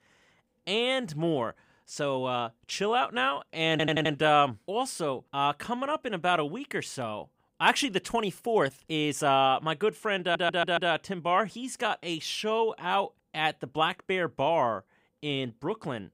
And more. So uh, chill out now. And um, also, uh, coming up in about a week or so, actually the 24th, is uh, my good friend uh, Tim Barr. He's got a show out at the Black Bear Bar in Brooklyn.